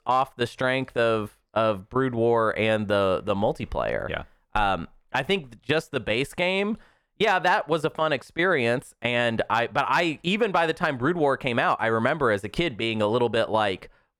off the strength of, of Brood War and the the multiplayer. Yeah. um, I think just the base game. Yeah, that was a fun experience and I but I even by the time Brood War came out, I remember as a kid being a little bit like,